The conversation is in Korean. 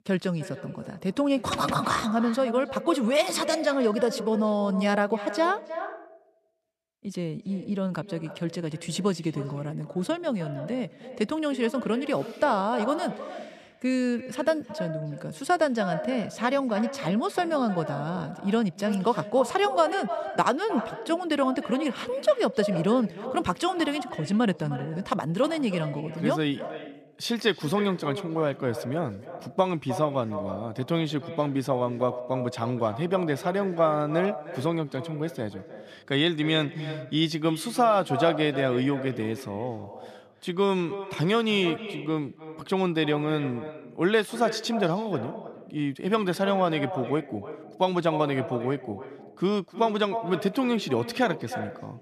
결정이 있었던 거다. 대통령이 쾅쾅쾅꽝 하면서 이걸 바꾸지 왜 사단장을 여기다 집어넣냐라고 하자. 이제, 이, 이런 갑자기 결재가 뒤집어지게 된 거라는 고설명이었는데, 그 대통령실에선 그런 일이 없다. 이거는 그 사단, 저 누굽니까? 수사단장한테 사령관이 잘못 설명한 거다. 이런 입장인 것 같고, 사령관은 나는 박정훈 대령한테 그런 일을 한 적이 없다. 지금 이런, 그럼 박정훈 대령이 지금 거짓말했다는 거거든요. 다 만들어낸 얘기를 한 거거든요. 그래서 이... 실제 구성영장을 청구할 거였으면 국방은 비서관과 대통령실 국방비서관과 국방부 장관 해병대 사령관을 구성영장 청구했어야죠. 그러니까 예를 들면 음. 이 지금 수사 조작에 대한 의혹에 대해서 지금 당연히 지금 박정훈 대령은 원래 수사 지침대로 한 거거든요. 이 해병대 사령관에게 보고했고 국방부 장관에게 보고했고 그 국방부 장 그러면 대통령실이 어떻게 알았겠습니까?